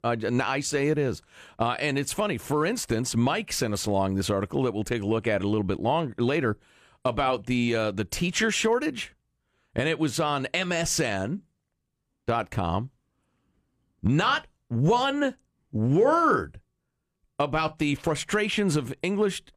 I, I say it is. Uh, and it's funny. For instance, Mike sent us along this article that we'll take a look at a little bit longer, later about the, uh, the teacher shortage, and it was on MSN. Dot com Not one word about the frustrations of English